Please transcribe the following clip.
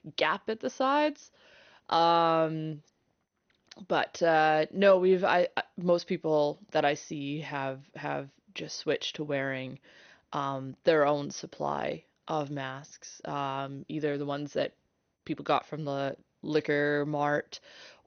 gap at the sides. Um, but uh, no, we've. I, I, most people that I see have have just switched to wearing, um, their own supply of masks. Um, either the ones that people got from the liquor mart,